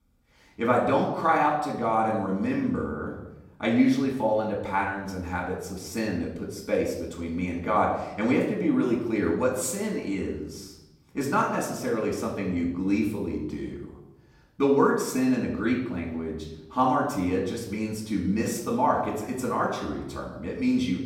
if I don't cry out to God and remember, I usually fall into patterns and habits of sin that put space between me and God. And we have to be really clear what sin is, is not necessarily something you gleefully do. The word sin in the Greek language, hamartia, just means to miss the mark. It's, it's an archery term. It means you